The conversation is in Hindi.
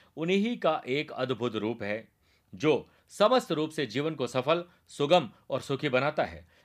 उन्हीं का एक अद्भुत रूप है जो समस्त रूप से जीवन को सफल सुगम और सुखी बनाता है